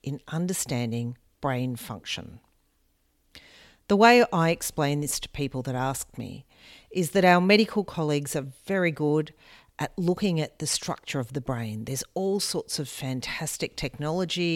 in understanding. Brain function. The way I explain this to people that ask me is that our medical colleagues are very good at looking at the structure of the brain. There's all sorts of fantastic technology